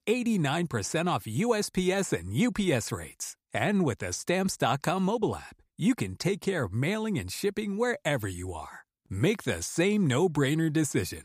89% off USPS and UPS rates. And with the Stamps.com mobile app, you can take care of mailing and shipping wherever you are. Make the same no brainer